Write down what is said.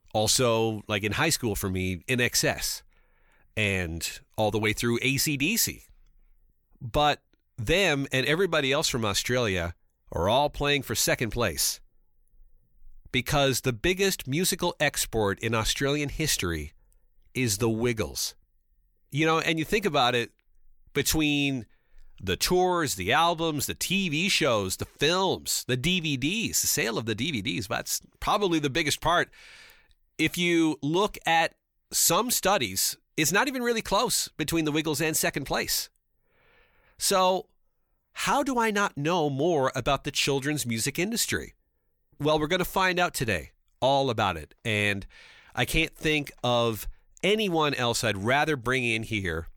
also like in high school for me in excess and all the way through acdc but them and everybody else from australia are all playing for second place because the biggest musical export in australian history is the wiggles you know and you think about it between the tours, the albums, the TV shows, the films, the DVDs, the sale of the DVDs, that's probably the biggest part. If you look at some studies, it's not even really close between the wiggles and second place. So, how do I not know more about the children's music industry? Well, we're going to find out today all about it. And I can't think of anyone else I'd rather bring in here.